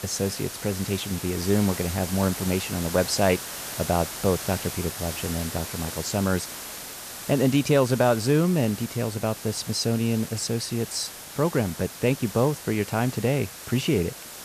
Associates presentation via Zoom. We're going to have more information on the website about both Dr. Peter Plavchan and Dr. Michael Summers and then details about zoom and details about the smithsonian associates program but thank you both for your time today appreciate it